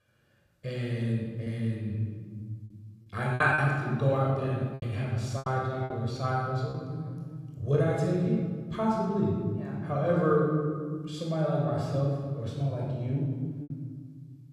and and i not have to go out there and, and have a side job or a side hustle mm-hmm. would i take it possibly yeah however somebody like myself or somebody like you